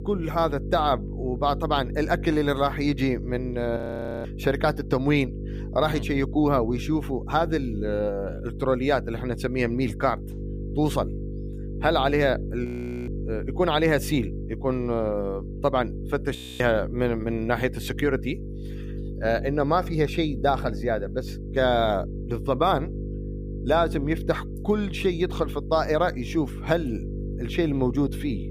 كل هذا التعب وبعد طبعا الاكل اللي راح يجي من شركات التموين راح يشيكوها ويشوفوا هذه التروليات اللي احنا نسميها ميل كارت توصل هل عليها يكون عليها سيل يكون طبعا فتش عليها من, من ناحيه السكيورتي انه ما فيها شيء داخل زياده بس للضبان لازم يفتح كل شيء يدخل في الطائره يشوف هل الشيء الموجود